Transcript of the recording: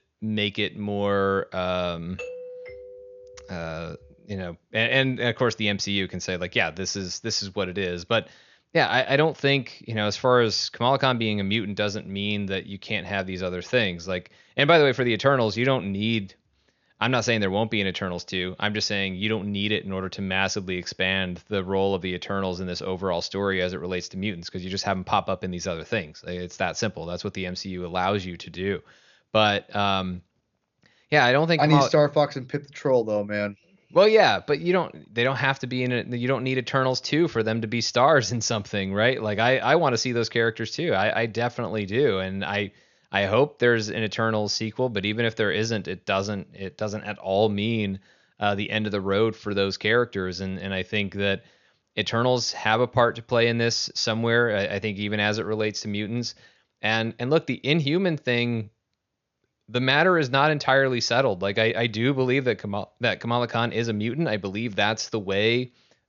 make it more um uh you know and, and of course the mcu can say like yeah this is this is what it is but yeah I, I don't think you know as far as kamala khan being a mutant doesn't mean that you can't have these other things like and by the way for the eternals you don't need i'm not saying there won't be an eternals too i'm just saying you don't need it in order to massively expand the role of the eternals in this overall story as it relates to mutants because you just have them pop up in these other things it's that simple that's what the mcu allows you to do but um yeah i don't think i need Ma- star fox and pip the troll though man well, yeah, but you don't—they don't have to be in it. You don't need Eternals too for them to be stars in something, right? Like I—I want to see those characters too. I, I definitely do, and I—I I hope there's an eternal sequel. But even if there isn't, it doesn't—it doesn't at all mean uh, the end of the road for those characters. And and I think that Eternals have a part to play in this somewhere. I, I think even as it relates to mutants, and and look, the inhuman thing. The matter is not entirely settled. Like I, I do believe that Kamala, that Kamala Khan is a mutant. I believe that's the way